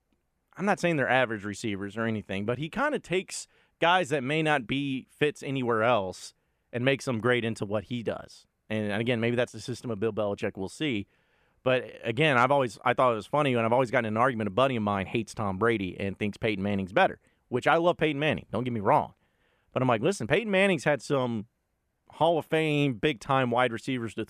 I'm not saying they're average receivers or anything, but he kind of takes guys that may not be fits anywhere else and makes them great into what he does. And again, maybe that's the system of Bill Belichick. We'll see. But again, I've always I thought it was funny, and I've always gotten in an argument. A buddy of mine hates Tom Brady and thinks Peyton Manning's better. Which I love Peyton Manning. Don't get me wrong. But I'm like, listen, Peyton Manning's had some. Hall of Fame big time wide receivers to